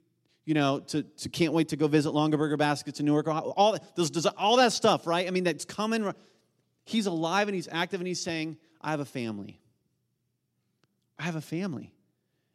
you know, to, to can't wait to go visit Longaberger Baskets in Newark, all, those, those, all that stuff, right? I mean, that's coming. He's alive and he's active and he's saying, I have a family. I have a family.